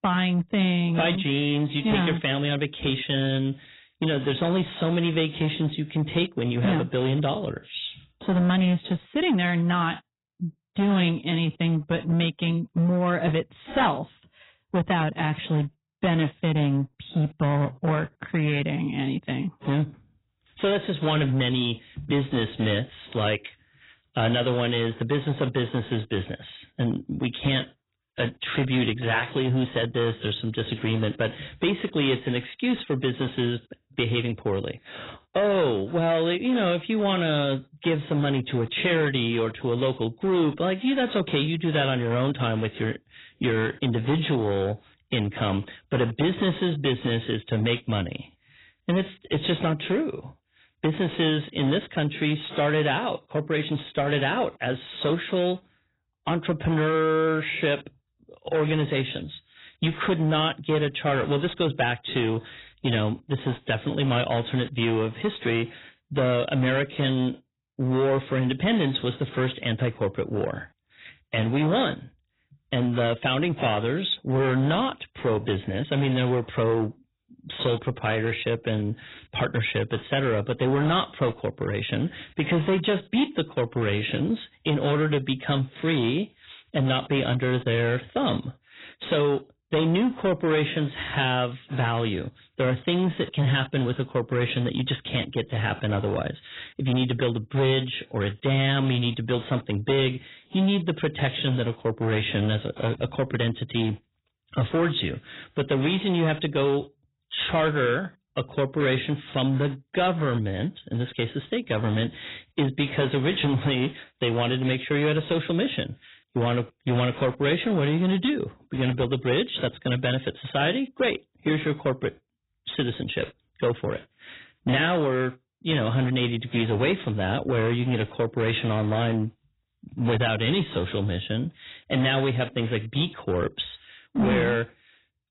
buying things, buy jeans, you yeah. take your family on vacation. You know, there's only so many vacations you can take when you have a yeah. billion dollars. So the money is just sitting there not doing anything but making more of itself without actually benefiting people or creating anything. Yeah. So that's just one of many business myths like Another one is the business of business is business. And we can't attribute exactly who said this. There's some disagreement. But basically, it's an excuse for businesses behaving poorly. Oh, well, you know, if you want to give some money to a charity or to a local group, like you, that's okay. You do that on your own time with your your individual income. But a business's is business is to make money. and it's it's just not true. Businesses in this country started out, corporations started out as social entrepreneurship organizations. You could not get a charter. Well, this goes back to, you know, this is definitely my alternate view of history. The American War for Independence was the first anti corporate war, and we won. And the founding fathers were not pro business. I mean, there were pro sole proprietorship and partnership etc but they were not pro corporation because they just beat the corporations in order to become free and not be under their thumb so they knew corporations have value there are things that can happen with a corporation that you just can't get to happen otherwise if you need to build a bridge or a dam you need to build something big you need the protection that a corporation as a, a corporate entity affords you but the reason you have to go charter a corporation from the government in this case the state government is because originally they wanted to make sure you had a social mission you want to you want a corporation what are you going to do we're going to build a bridge that's going to benefit society great here's your corporate citizenship go for it now we're you know 180 degrees away from that where you can get a corporation online without any social mission and now we have things like b corps where mm-hmm.